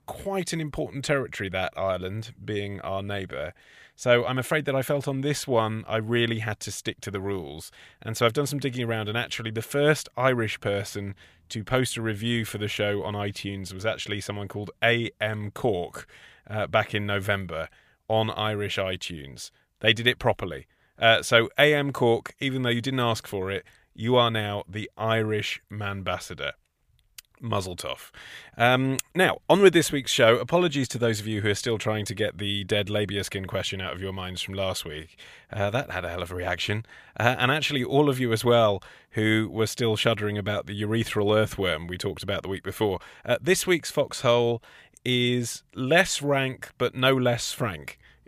quite an important territory, that Ireland, being our neighbour. So I'm afraid that I felt on this one I really had to stick to the rules. And so I've done some digging around, and actually, the first Irish person to post a review for the show on iTunes was actually someone called A.M. Cork uh, back in November on Irish iTunes. They did it properly. Uh, so, A.M. Cork, even though you didn't ask for it, you are now the Irish Manbassador. Muzzle toff. Um, now, on with this week's show. Apologies to those of you who are still trying to get the dead labia skin question out of your minds from last week. Uh, that had a hell of a reaction. Uh, and actually, all of you as well who were still shuddering about the urethral earthworm we talked about the week before. Uh, this week's foxhole is less rank but no less frank,